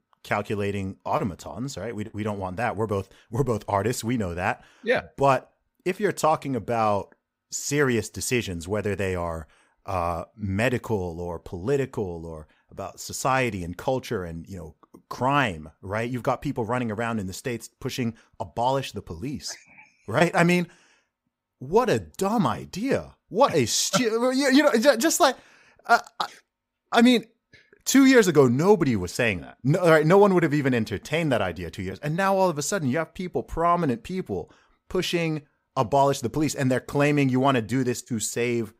calculating automatons right we, we don't want that we're both we're both artists we know that yeah but if you're talking about serious decisions, whether they are uh, medical or political or about society and culture and, you know, c- crime, right? You've got people running around in the States pushing abolish the police, right? I mean, what a dumb idea. What a stupid, you, you know, just like, uh, I, I mean, two years ago, nobody was saying that. No, right? No one would have even entertained that idea two years. And now all of a sudden you have people, prominent people pushing. Abolish the police and they're claiming you want to do this to save